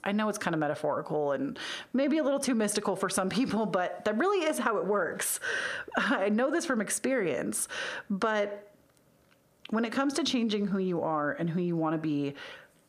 I know it's kind of metaphorical and maybe a little too mystical for some people, but that really is how it works. I know this from experience, but when it comes to changing who you are and who you want to be,